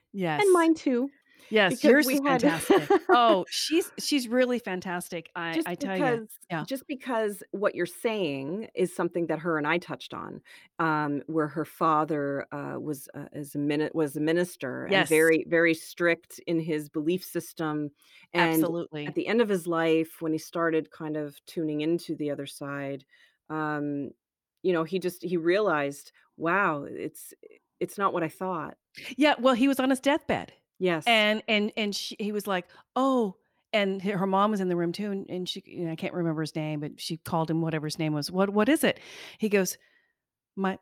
yes. and mine too. Yes, she's had... fantastic. Oh, she's she's really fantastic. I, just I tell because, you, yeah. just because what you're saying is something that her and I touched on, um, where her father uh, was uh, as a minute was a minister, yes. and very very strict in his belief system. And Absolutely. At the end of his life, when he started kind of tuning into the other side, um, you know, he just he realized, wow, it's it's not what I thought. Yeah. Well, he was on his deathbed. Yes. And and and she, he was like, "Oh, and her mom was in the room too and, and she you know, I can't remember his name, but she called him whatever his name was. What what is it?" He goes, "My